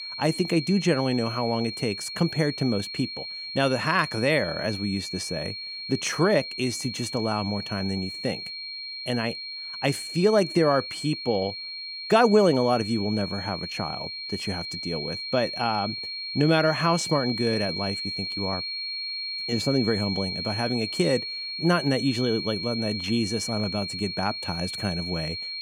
I think I do generally know how long it takes compared to most people. Now, the hack there, as we used to say, the trick is to just allow more time than you think. And I, I feel like there are people, God willing, a lot of you will never have a child that you have to deal with. But um, no matter how smart and good at life you think you are, there's something very humbling about having a kid, not in that usually like letting that Jesus I'm about to get baptized kind of way.